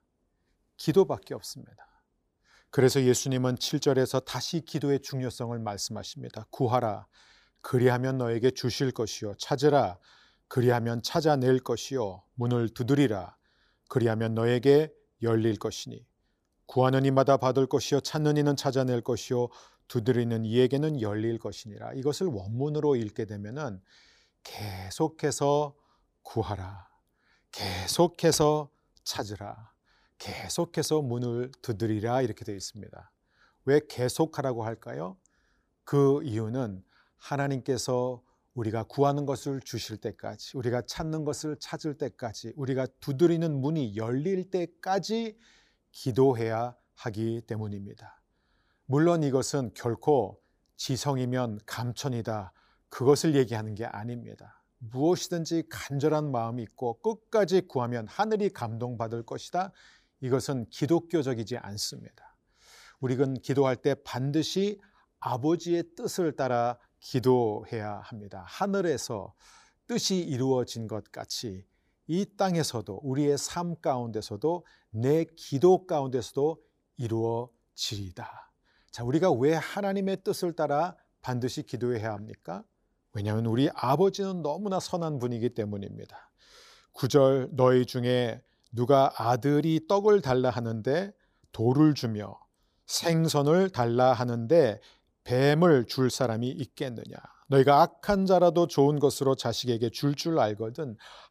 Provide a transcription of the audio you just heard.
기도밖에 없습니다. 그래서 예수님은 7절에서 다시 기도의 중요성을 말씀하십니다. 구하라. 그리하면 너에게 주실 것이요. 찾으라. 그리하면 찾아낼 것이요. 문을 두드리라. 그리하면 너에게 열릴 것이니. 구하는 이마다 받을 것이요 찾는 이는 찾아낼 것이요 두드리는 이에게는 열릴 것이니라 이것을 원문으로 읽게 되면은 계속해서 구하라 계속해서 찾으라 계속해서 문을 두드리라 이렇게 되어 있습니다 왜 계속 하라고 할까요 그 이유는 하나님께서 우리가 구하는 것을 주실 때까지 우리가 찾는 것을 찾을 때까지 우리가 두드리는 문이 열릴 때까지 기도해야 하기 때문입니다. 물론 이것은 결코 지성이면 감천이다. 그것을 얘기하는 게 아닙니다. 무엇이든지 간절한 마음이 있고 끝까지 구하면 하늘이 감동받을 것이다. 이것은 기독교적이지 않습니다. 우리는 기도할 때 반드시 아버지의 뜻을 따라 기도해야 합니다. 하늘에서 뜻이 이루어진 것 같이 이 땅에서도 우리의 삶 가운데서도 내 기도 가운데서도 이루어지리다. 자, 우리가 왜 하나님의 뜻을 따라 반드시 기도해야 합니까? 왜냐하면 우리 아버지는 너무나 선한 분이기 때문입니다. 구절 너희 중에 누가 아들이 떡을 달라하는데 돌을 주며 생선을 달라하는데. 뱀을 줄 사람이 있겠느냐? 너희가 악한 자라도 좋은 것으로 자식에게 줄줄 줄 알거든.